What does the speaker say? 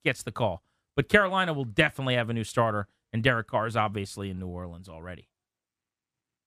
gets the call but carolina will definitely have a new starter and derek carr is obviously in new orleans already